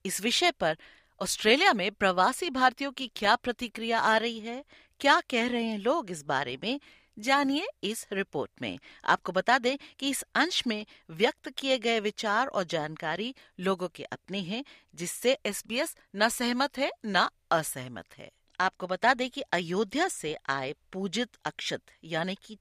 इस विषय पर ऑस्ट्रेलिया में प्रवासी भारतीयों की क्या प्रतिक्रिया आ रही है क्या कह रहे हैं लोग इस बारे में जानिए इस रिपोर्ट में आपको बता दे कि इस अंश में व्यक्त किए गए विचार और जानकारी लोगों के अपने हैं जिससे एस बी एस न सहमत है न असहमत है आपको बता दे कि अयोध्या से आए पूजित अक्षत यानी कि